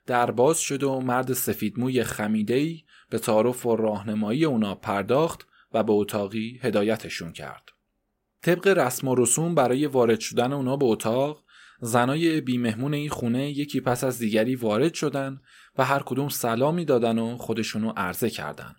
در باز شد و مرد سفید موی خمیدهی به تعارف و راهنمایی اونا پرداخت و به اتاقی هدایتشون کرد. طبق رسم و رسوم برای وارد شدن اونا به اتاق زنای بیمهمون این خونه یکی پس از دیگری وارد شدن و هر کدوم سلامی دادن و خودشونو عرضه